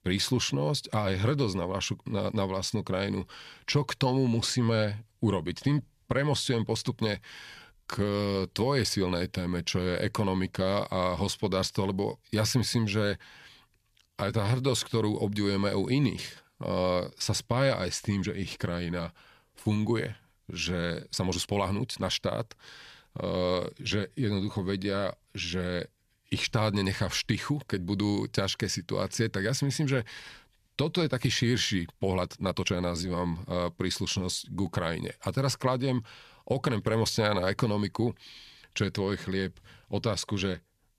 príslušnosť a aj hrdosť na vlastnú krajinu, čo k tomu musíme urobiť. Tým premostujem postupne k tvojej silnej téme, čo je ekonomika a hospodárstvo, lebo ja si myslím, že aj tá hrdosť, ktorú obdivujeme u iných, sa spája aj s tým, že ich krajina funguje, že sa môžu spolahnúť na štát, že jednoducho vedia, že ich štát nenechá v štychu, keď budú ťažké situácie. Tak ja si myslím, že toto je taký širší pohľad na to, čo ja nazývam príslušnosť k Ukrajine. A teraz kladiem okrem premostňa na ekonomiku, čo je tvoj chlieb, otázku, že